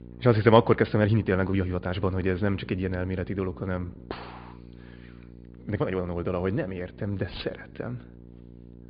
És azt hiszem, akkor kezdtem el hinni a hivatásban, hogy ez nem csak egy ilyen elméleti dolog, hanem ennek van egy olyan oldala, hogy nem értem, de szeretem.